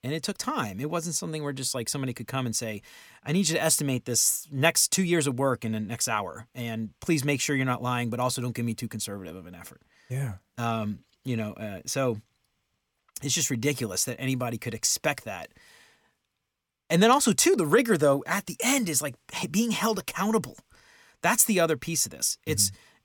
and it took time it wasn't something where just like somebody could come and say i need you to estimate this next two years of work in the next hour and please make sure you're not lying but also don't give me too conservative of an effort yeah um, you know uh, so it's just ridiculous that anybody could expect that and then also too the rigor though at the end is like being held accountable that's the other piece of this mm-hmm. it's